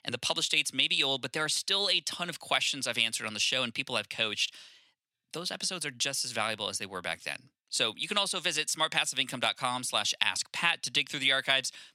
and the published dates may be old but there are still a ton of questions i've answered on the show and people i've coached those episodes are just as valuable as they were back then so you can also visit smartpassiveincome.com slash ask pat to dig through the archives